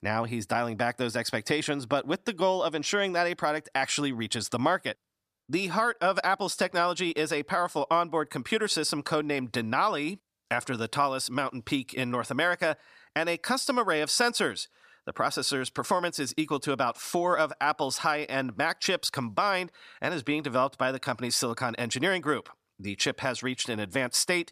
Now he's dialing back those expectations, but with the goal of ensuring that a product actually reaches the market. The heart of Apple's technology is a powerful onboard computer system codenamed Denali, after the tallest mountain peak in North America, and a custom array of sensors. The processor's performance is equal to about four of Apple's high end Mac chips combined and is being developed by the company's Silicon Engineering Group. The chip has reached an advanced state